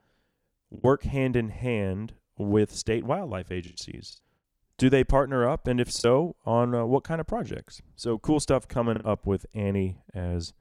work hand in hand with state wildlife agencies? Do they partner up? And if so, on uh, what kind of projects? So, cool stuff coming up with Annie as